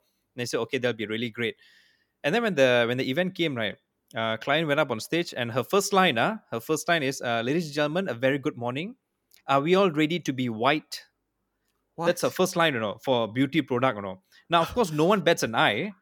And they said, okay, that'll be really great. and then when the when the event came right, uh, client went up on stage and her first line, uh, her first line is, uh, ladies and gentlemen, a very good morning. are we all ready to be white? What? That's the first line, you know, for beauty product, you know. Now, of course, no one bets an eye